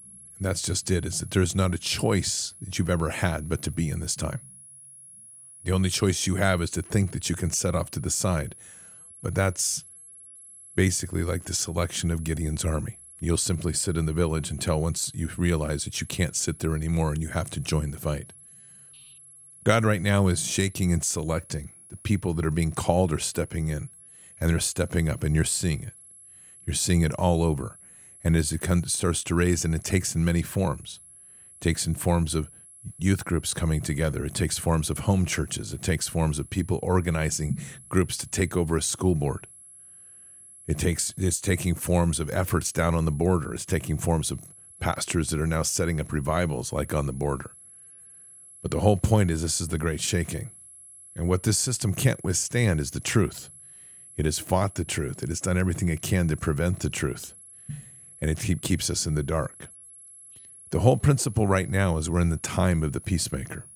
And that's just it, is that there's not a choice that you've ever had but to be in this time. The only choice you have is to think that you can set off to the side. But that's basically like the selection of Gideon's army. You'll simply sit in the village until once you realize that you can't sit there anymore and you have to join the fight. God right now is shaking and selecting. The people that are being called are stepping in and they're stepping up, and you're seeing it. You're seeing it all over and as it starts to raise and it takes in many forms it takes in forms of youth groups coming together it takes forms of home churches it takes forms of people organizing groups to take over a school board it takes it's taking forms of efforts down on the border it's taking forms of pastors that are now setting up revivals like on the border but the whole point is this is the great shaking and what this system can't withstand is the truth it has fought the truth it has done everything it can to prevent the truth and it keep, keeps us in the dark. The whole principle right now is we're in the time of the peacemaker,